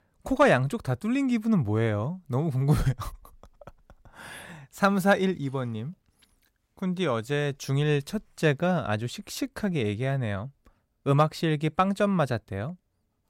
코가 양쪽 다 뚫린 기분은 뭐예요? 너무 궁금해요. 3, 4, 1, 2번님. 쿤디 어제 중일 첫째가 아주 씩씩하게 얘기하네요. 음악 실기 빵점 맞았대요.